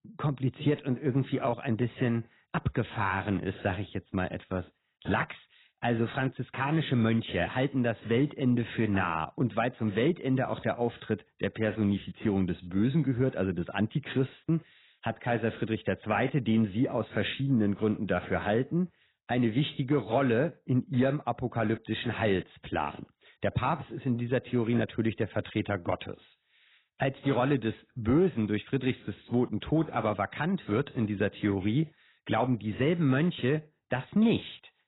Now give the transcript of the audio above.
kompliziert und irgendwie auch ein bisschen abgefahren ist sage ich jetzt mal etwas Lachs also, franziskanische Mönche halten das Weltende für nah. Und weil zum Weltende auch der Auftritt der Personifizierung des Bösen gehört, also des Antichristen, hat Kaiser Friedrich II., den sie aus verschiedenen Gründen dafür halten, eine wichtige Rolle in ihrem apokalyptischen Heilsplan. Der Papst ist in dieser Theorie natürlich der Vertreter Gottes. Als die Rolle des Bösen durch Friedrichs II. Tod aber vakant wird in dieser Theorie, glauben dieselben Mönche, das nicht.